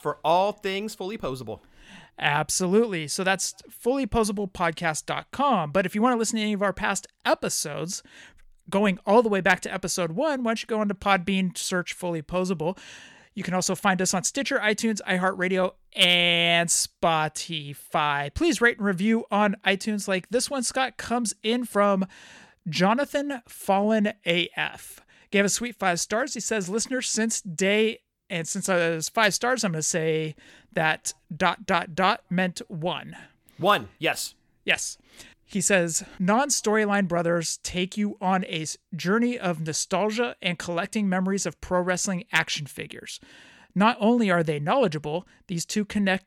for all things fully posable absolutely so that's fully but if you want to listen to any of our past episodes going all the way back to episode one why don't you go on podbean search fully posable you can also find us on stitcher itunes iheartradio and spotify please rate and review on itunes like this one scott comes in from jonathan fallen af gave us sweet five stars he says listener since day and since I was five stars, I'm gonna say that dot dot dot meant one. One, yes. Yes. He says, non storyline brothers take you on a journey of nostalgia and collecting memories of pro wrestling action figures. Not only are they knowledgeable, these two